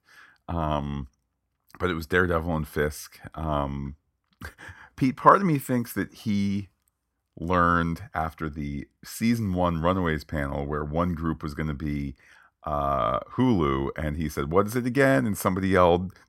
Um, but it was Daredevil and Fisk. Um, Pete, part of me thinks that he learned after the season one Runaways panel where one group was going to be uh Hulu and he said, What is it again? And somebody yelled,